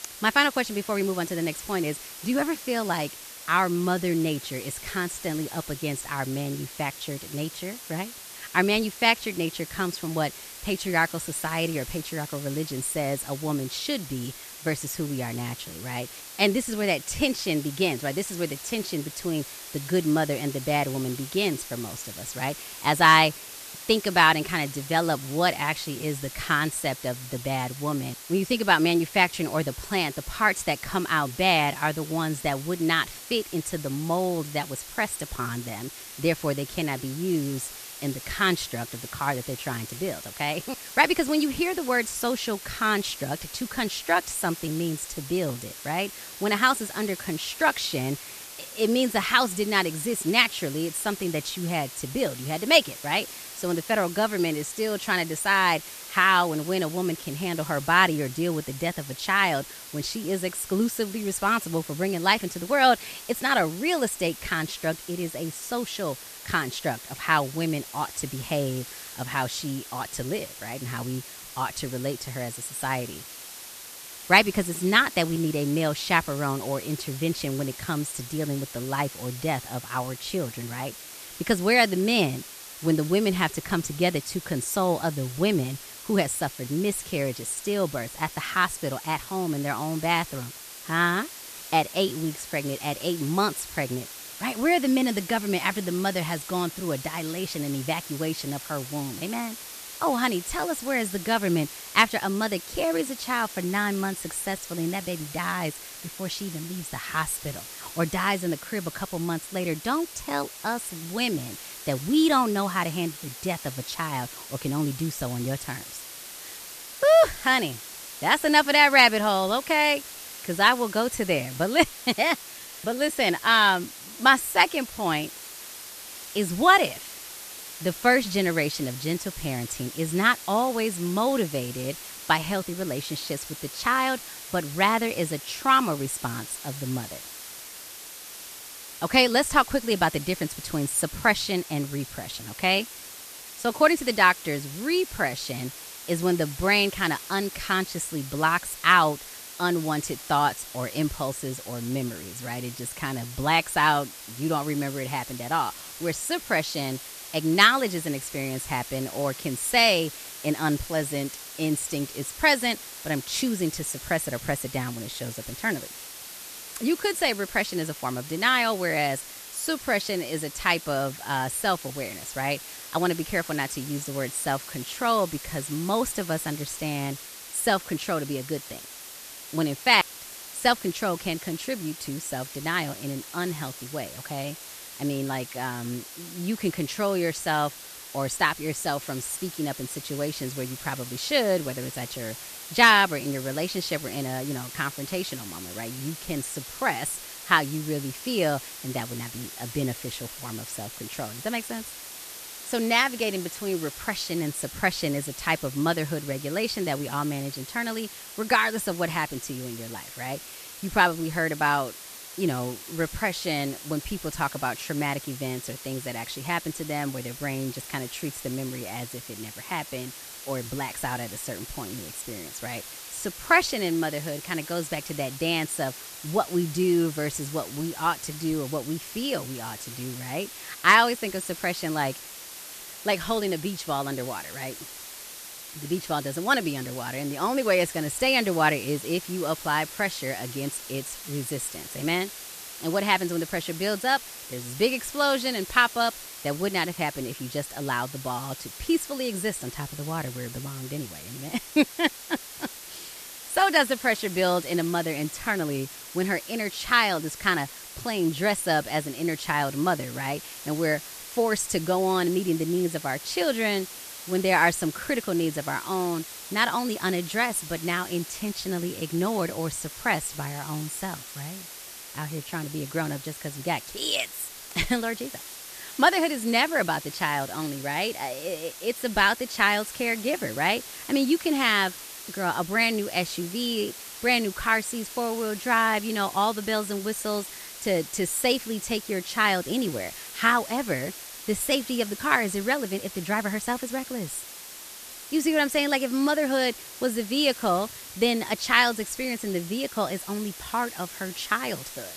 My final question before we move on to the next point is, do you ever feel like our mother nature is constantly up against our manufactured nature, right? Our manufactured nature comes from what patriarchal society or patriarchal religion says a woman should be versus who we are naturally, right? And this is where that tension begins, right? This is where the tension between the good mother and the bad woman begins for most of us, right? As I think about and kind of develop what actually is the concept of the bad woman when you think about manufacturing or the plant the parts that come out bad are the ones that would not fit into the mold that was pressed upon them therefore they cannot be used in the construct of the car that they're trying to build okay right because when you hear the word social construct to construct something means to build it right when a house is under construction it means the house did not exist naturally it's something that you had to build you had to make it right so so, when the federal government is still trying to decide how and when a woman can handle her body or deal with the death of a child when she is exclusively responsible for bringing life into the world, it's not a real estate construct. It is a social construct of how women ought to behave, of how she ought to live, right? And how we ought to relate to her as a society, right? Because it's not that we need a male chaperone or intervention when it comes to dealing with the life or death of our children, right? Because where are the men? When the women have to come together to console other women who have suffered miscarriages, stillbirths, at the hospital, at home, in their own bathroom. Huh? At eight weeks pregnant, at eight months pregnant. Right? Where are the men of the government after the mother has gone through a dilation and evacuation of her womb? Amen. Oh honey, tell us where is the government after a mother carries a child for 9 months successfully and that baby dies before she even leaves the hospital or dies in the crib a couple months later. Don't tell us women that we don't know how to handle the death of a child or can only do so on your terms. Ooh, honey, that's enough of that rabbit hole, okay? Cuz I will go to there. But li- but listen, um my second point is what if the first generation of gentle parenting is not always motivated by healthy relationships with the child, but rather is a trauma response of the mother. Okay, let's talk quickly about the difference between suppression and repression, okay? So, according to the doctors, repression is when the brain kind of unconsciously blocks out unwanted thoughts or impulses or memories, right? It just kind of blacks out, you don't remember it happened at all, where suppression. Acknowledges an experience happen or can say an unpleasant instinct is present, but I'm choosing to suppress it or press it down when it shows up internally. You could say repression is a form of denial, whereas suppression is a type of uh, self awareness, right? I want to be careful not to use the word self control because most of us understand self control to be a good thing, when in fact, self control can contribute to self denial in an unhealthy way, okay? I mean like um you can control yourself or stop yourself from speaking up in situations where you probably should whether it's at your job or in your relationship or in a you know confrontational moment right you can suppress how you really feel and that would not be a beneficial form of self-control does that make sense so navigating between repression and suppression is a type of motherhood regulation that we all manage internally regardless of what happened to you in your life right you probably heard about you know repression when people talk about traumatic events or things that actually happen to them where their brain just kind of treats the memory as if it never happened or it blacks out at a certain point in the experience right suppression in motherhood kind of goes back to that dance of what we do versus what we ought to do or what we feel we ought to do right i always think of suppression like like holding a beach ball underwater right the beach ball doesn't want to be underwater. And the only way it's going to stay underwater is if you apply pressure against its resistance. Amen. And what happens when the pressure builds up? There's this big explosion and pop up that would not have happened if you just allowed the ball to peacefully exist on top of the water where it belonged anyway. Amen. so does the pressure build in a mother internally when her inner child is kind of playing dress up as an inner child mother, right? And we're forced to go on meeting the needs of our children when there are some critical needs of our own not only unaddressed but now intentionally ignored or suppressed by our own self right out here trying to be a grown up just cuz we got kids lord jesus motherhood is never about the child only right it's about the child's caregiver right i mean you can have girl a brand new suv brand new car seats four wheel drive you know all the bells and whistles to to safely take your child anywhere however the safety of the car is irrelevant if the driver herself is reckless. You see what I'm saying? Like, if motherhood was a vehicle, then a child's experience in the vehicle is only part of her